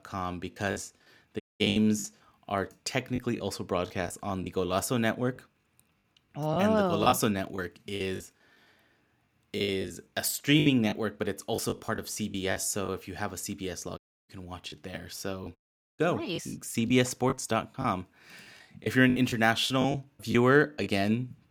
because the games are technically also broadcast on the Golasso network. Oh. And the Golasso network is is a streaming network, but it's also part of CBS. So if you have a CBS login, can watch it there. So go. Nice. If you're an international viewer, again,